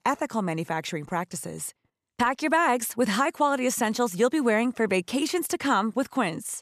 ethical manufacturing practices. Pack your bags with high-quality essentials you'll be wearing for vacations to come with Quince.